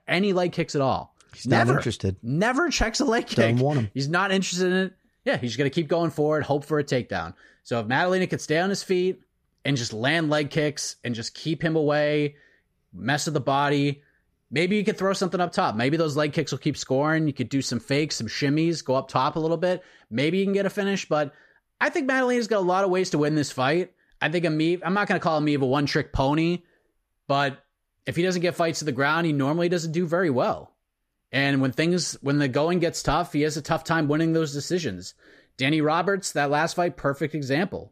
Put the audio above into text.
any leg kicks at all. He's not interested. Never checks a leg Don't kick. Want him. He's not interested in it. Yeah, he's just gonna keep going forward, hope for a takedown. So if Madelina could stay on his feet and just land leg kicks and just keep him away, mess with the body, maybe you could throw something up top. Maybe those leg kicks will keep scoring. You could do some fakes, some shimmies, go up top a little bit. Maybe you can get a finish. But I think Madelina's got a lot of ways to win this fight. I think Amiv, I'm not gonna call me a one trick pony, but if he doesn't get fights to the ground, he normally doesn't do very well. And when things, when the going gets tough, he has a tough time winning those decisions. Danny Roberts, that last fight, perfect example.